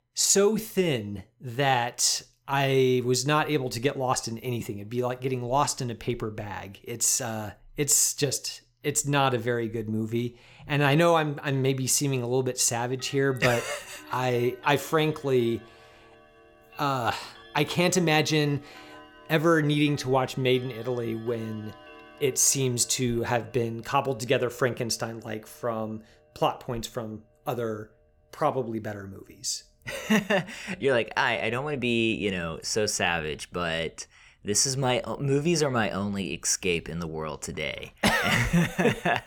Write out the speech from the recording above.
so thin that i was not able to get lost in anything it'd be like getting lost in a paper bag it's uh it's just it's not a very good movie, and I know I'm I'm maybe seeming a little bit savage here, but I I frankly uh, I can't imagine ever needing to watch *Made in Italy* when it seems to have been cobbled together Frankenstein-like from plot points from other probably better movies. You're like I I don't want to be you know so savage, but. This is my, o- movies are my only escape in the world today.